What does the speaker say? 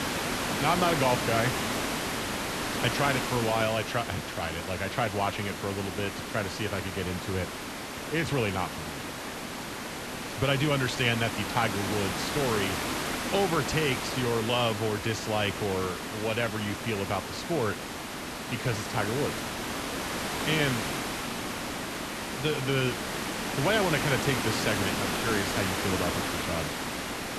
Now I'm not a golf guy. I tried it for a while. I tried I tried it. like I tried watching it for a little bit to try to see if I could get into it. It's really not for me. But I do understand that the Tiger Woods story overtakes your love or dislike or whatever you feel about the sport because it's Tiger Woods. And the the the way I want to kind of take this segment and I'm curious how you feel about this Rashad,